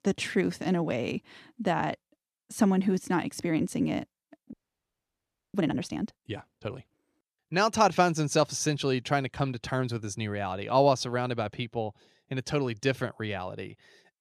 the truth in a way that someone who's not experiencing it wouldn't understand. Yeah, totally. Now, Todd finds himself essentially trying to come to terms with his new reality, all while surrounded by people in a totally different reality.